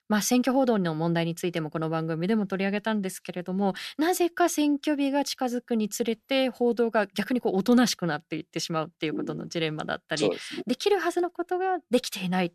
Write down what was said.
まあ、選挙報道の問題についてもこの番組でも取り上げたんですけれどもなぜか選挙日が近づくにつれて報道が逆におとなしくなっていってしまうっていうことのジレンマだったり、うんで,ね、できるはずのことができていない